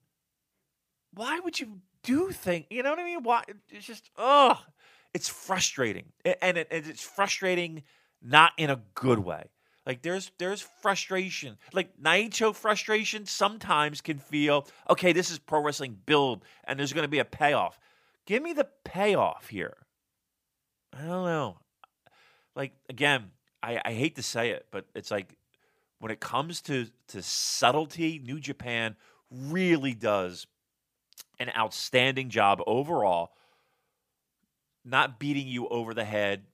Why would you do things? You know what I mean? Why? It's just, oh it's frustrating. And it's frustrating not in a good way like there's there's frustration like naicho frustration sometimes can feel okay this is pro wrestling build and there's going to be a payoff give me the payoff here i don't know like again I, I hate to say it but it's like when it comes to to subtlety new japan really does an outstanding job overall not beating you over the head